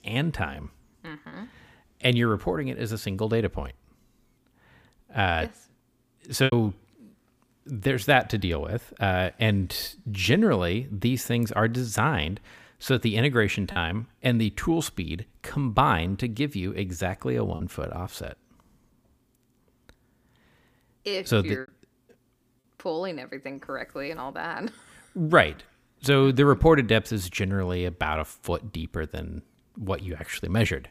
and time. Mm-hmm. And you're reporting it as a single data point. Uh, yes. So, there's that to deal with. Uh, and generally, these things are designed so that the integration time and the tool speed combine to give you exactly a one foot offset. If so you're th- pulling everything correctly and all that. Right. So the reported depth is generally about a foot deeper than what you actually measured.